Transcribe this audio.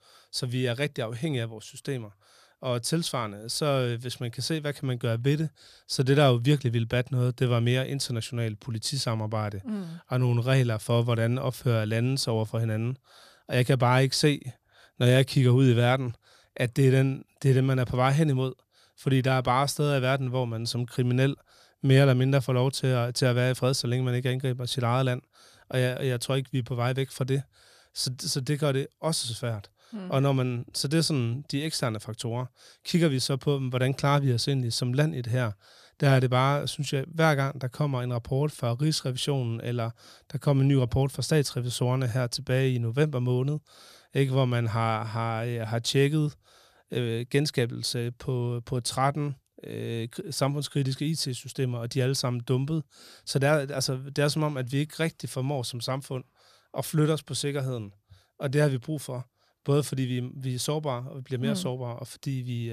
Så vi er rigtig afhængige af vores systemer. Og tilsvarende, så hvis man kan se, hvad kan man gøre ved det, så det der er jo virkelig ville batte noget, det var mere internationalt politisamarbejde mm. og nogle regler for, hvordan opfører landene sig over for hinanden. Og jeg kan bare ikke se, når jeg kigger ud i verden, at det er, den, det er det, man er på vej hen imod. Fordi der er bare steder i verden, hvor man som kriminel mere eller mindre får lov til at, til at være i fred, så længe man ikke angriber sit eget land. Og jeg, og jeg tror ikke, vi er på vej væk fra det. Så, så det gør det også så svært. Mm. Og når man, så det er sådan de eksterne faktorer. Kigger vi så på hvordan klarer vi os egentlig som land i det her, der er det bare, synes jeg, hver gang der kommer en rapport fra Rigsrevisionen, eller der kommer en ny rapport fra statsrevisorerne her tilbage i november måned, ikke hvor man har, har, har tjekket øh, genskabelse på, på 13 øh, samfundskritiske IT-systemer, og de er alle sammen dumpet. Så det er, altså, det er som om, at vi ikke rigtig formår som samfund at flytte os på sikkerheden, og det har vi brug for. Både fordi vi er sårbare, og vi bliver mere mm. sårbare, og fordi, vi,